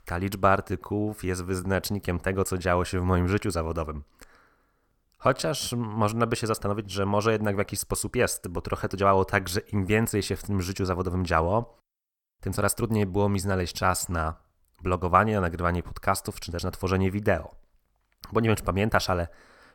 ta liczba artykułów jest wyznacznikiem tego, co działo się w moim życiu zawodowym. Chociaż można by się zastanowić, że może jednak w jakiś sposób jest, bo trochę to działało tak, że im więcej się w tym życiu zawodowym działo, tym coraz trudniej było mi znaleźć czas na. Blogowanie, na nagrywanie podcastów, czy też na tworzenie wideo. Bo nie wiem, czy pamiętasz, ale